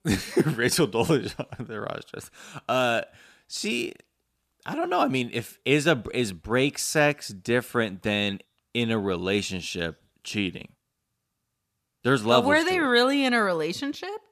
Rachel Dolezal at the Ross dress. Uh, see, I don't know. I mean, if is a is break sex different than in a relationship cheating? There's love. Were they really in a relationship?